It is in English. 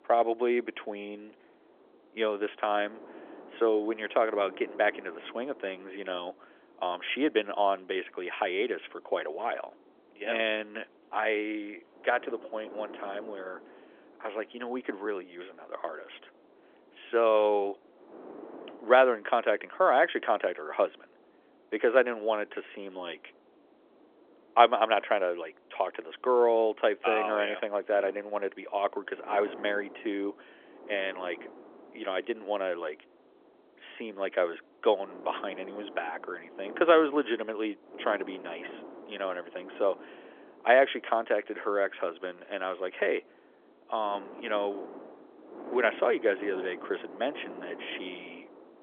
probably between you know this time so when you're talking about getting back into the swing of things you know um, she had been on basically hiatus for quite a while, yeah. and I got to the point one time where I was like, you know, we could really use another artist. So, rather than contacting her, I actually contacted her husband because I didn't want it to seem like I'm I'm not trying to like talk to this girl type thing oh, or yeah. anything like that. I didn't want it to be awkward because I was married to, and like you know, I didn't want to like seemed like I was going behind anyone's back or anything because I was legitimately trying to be nice, you know, and everything. So I actually contacted her ex-husband, and I was like, hey, um, you know, when I saw you guys the other day, Chris had mentioned that she